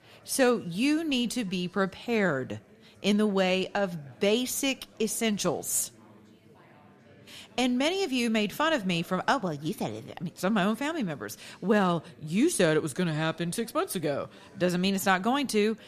So you need to be prepared in the way of basic essentials and many of you made fun of me from oh well you said it i mean some of my own family members well you said it was going to happen six months ago doesn't mean it's not going to